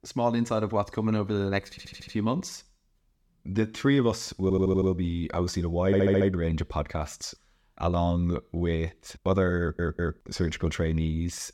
small insight of what's coming over the next few months. The three of us will be, I' see a wide range of podcasts along with other surgical trainees